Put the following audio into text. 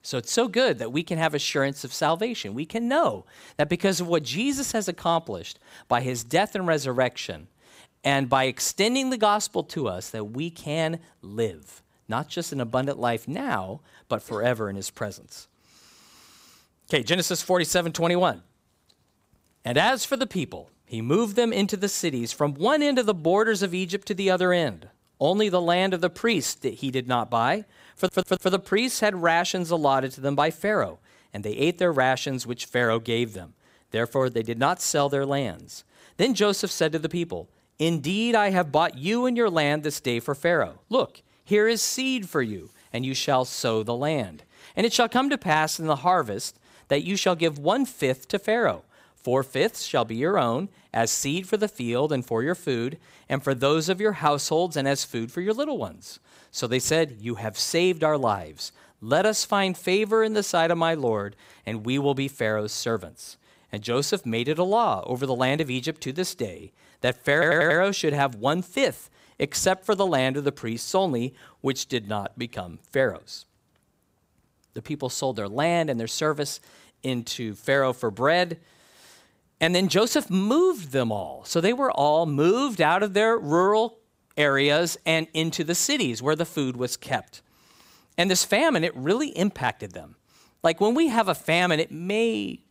So it's so good that we can have assurance of salvation. We can know that because of what Jesus has accomplished by his death and resurrection and by extending the gospel to us, that we can live not just an abundant life now, but forever in his presence. Okay, Genesis 47 21. And as for the people, he moved them into the cities from one end of the borders of Egypt to the other end. Only the land of the priests that he did not buy, for the priests had rations allotted to them by Pharaoh, and they ate their rations which Pharaoh gave them. Therefore, they did not sell their lands. Then Joseph said to the people, Indeed, I have bought you and your land this day for Pharaoh. Look, here is seed for you, and you shall sow the land. And it shall come to pass in the harvest that you shall give one fifth to Pharaoh. Four fifths shall be your own, as seed for the field and for your food, and for those of your households, and as food for your little ones. So they said, You have saved our lives. Let us find favor in the sight of my Lord, and we will be Pharaoh's servants. And Joseph made it a law over the land of Egypt to this day that Pharaoh should have one fifth, except for the land of the priests only, which did not become Pharaoh's. The people sold their land and their service into Pharaoh for bread and then Joseph moved them all so they were all moved out of their rural areas and into the cities where the food was kept. And this famine, it really impacted them. Like when we have a famine, it may